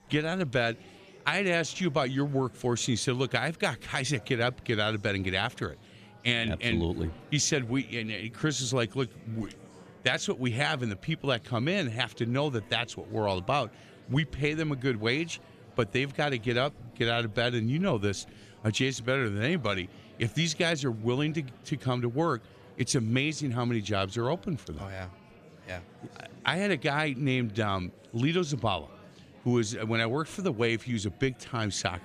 get out of bed. I had asked you about your workforce, and he said, Look, I've got guys that get up, get out of bed, and get after it. And, Absolutely. and he said, We, and Chris is like, Look, we, that's what we have. And the people that come in have to know that that's what we're all about. We pay them a good wage, but they've got to get up, get out of bed. And you know this, Jason, better than anybody. If these guys are willing to, to come to work, it's amazing how many jobs are open for them. Oh, yeah. Yeah. I, I had a guy named um, Lito Zabala. Who was when I worked for the Wave? He was a big time